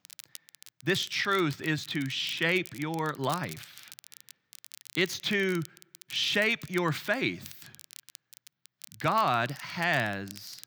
This truth is to shape your life, it's to shape your faith. God has